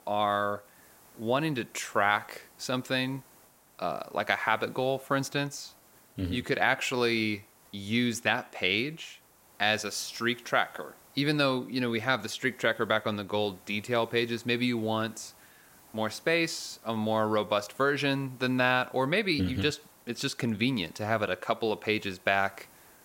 are wanting to track something uh, like a habit goal for instance mm-hmm. you could actually use that page as a streak tracker even though you know we have the streak tracker back on the goal detail pages maybe you want more space a more robust version than that or maybe mm-hmm. you just it's just convenient to have it a couple of pages back